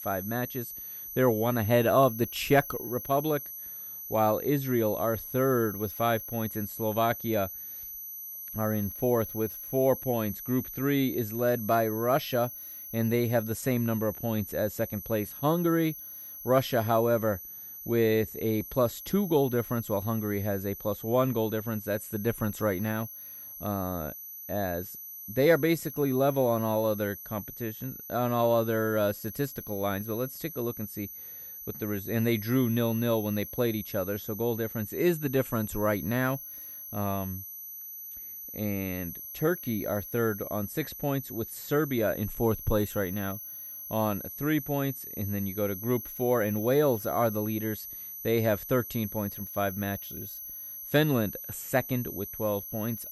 five matches. they're one ahead of the czech republic. while israel are third with five points and slovakia are in fourth with four points. group three is led by russia. And they have the same number of points as second place Hungary, Russia. However, with a plus two goal difference, while Hungary has a plus one goal difference, that's the difference right now. Uh, as they are basically level on all other competitions, on all other uh, statistical lines. But let's take a look and see what the and they drew nil nil when they played each other. So goal difference is the difference right now. Um, and Turkey are third on six points, with Serbia in fourth place right now on three points. And then you go to Group Four, and Wales are the leaders. They have 13 points from five matches. Finland, second with 12 points.